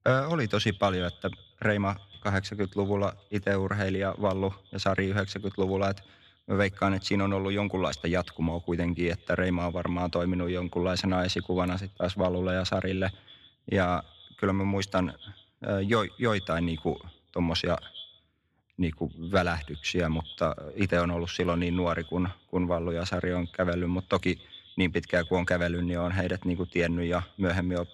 Ö, oli tosi paljon, että Reima 80-luvulla itse urheilija Vallu ja Sari 90-luvulla, Mä veikkaan, että siinä on ollut jonkunlaista jatkumoa kuitenkin, että Reima on varmaan toiminut jonkunlaisena esikuvana sitten taas Vallulle ja Sarille. Ja kyllä mä muistan ö, jo, joitain niinku, tuommoisia niinku välähdyksiä, mutta itse on ollut silloin niin nuori, kun, kun Vallu ja Sari on kävellyt. Mutta toki niin pitkään kuin on kävellyt, niin on heidät niinku tiennyt ja myöhemmin